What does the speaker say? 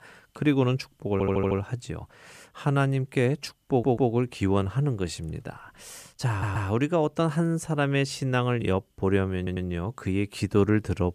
그리고는 축복을 하지요. 하나님께 축복을 기원하는 것입니다. 자, 우리가 어떤 한 사람의 신앙을 엿보려면요. 그의 기도를